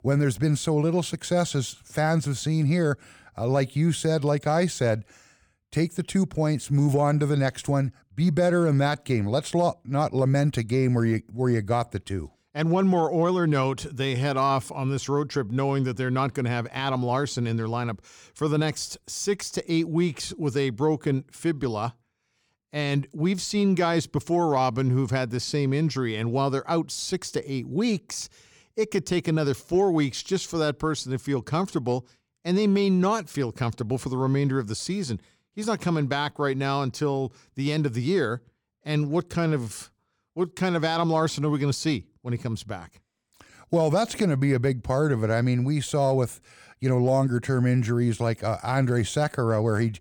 when there's been so little success, as fans have seen here, uh, like you said, like I said, take the two points, move on to the next one, be better in that game. Let's lo- not lament a game where you, where you got the two. And one more oiler note: They head off on this road trip knowing that they're not going to have Adam Larson in their lineup for the next six to eight weeks with a broken fibula. And we've seen guys before, Robin, who've had the same injury. And while they're out six to eight weeks, it could take another four weeks just for that person to feel comfortable. And they may not feel comfortable for the remainder of the season. He's not coming back right now until the end of the year. And what kind of what kind of Adam Larson are we going to see? when he comes back well that's going to be a big part of it i mean we saw with you know longer term injuries like uh, andre seckara where he